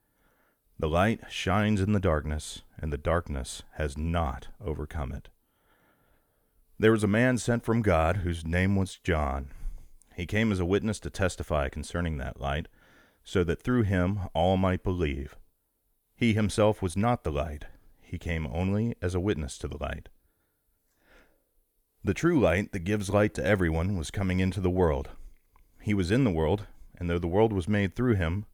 The light shines in the darkness, and the darkness has not overcome it. There was a man sent from God whose name was John. He came as a witness to testify concerning that light. So that through him all might believe. He himself was not the light, he came only as a witness to the light. The true light that gives light to everyone was coming into the world. He was in the world, and though the world was made through him,